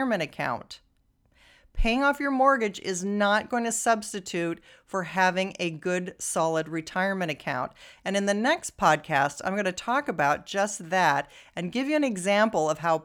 account. Paying off your mortgage is not going to substitute for having a good, solid retirement account. And in the next podcast, I'm going to talk about just that and give you an example of how